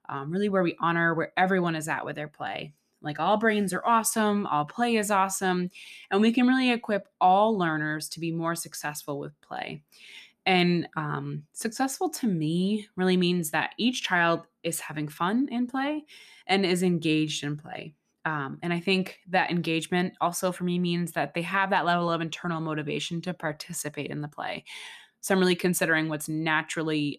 um, really where we honor where everyone is at with their play. Like, all brains are awesome, all play is awesome, and we can really equip all learners to be more successful with play. And um, successful to me really means that each child is having fun in play and is engaged in play. Um, and I think that engagement also for me means that they have that level of internal motivation to participate in the play. So I'm really considering what's naturally